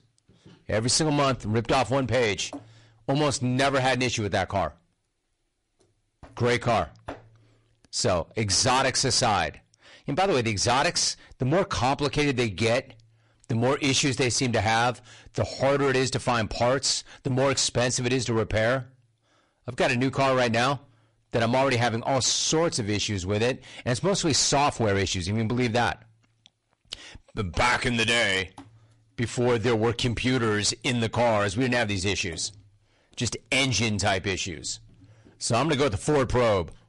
every single month ripped off one page, almost never had an issue with that car. Great car. So exotics aside. And by the way, the exotics, the more complicated they get, the more issues they seem to have, the harder it is to find parts, the more expensive it is to repair. I've got a new car right now that I'm already having all sorts of issues with it and it's mostly software issues you even believe that. But back in the day, before there were computers in the cars, we didn't have these issues, just engine type issues. So I'm going to go with the Ford Probe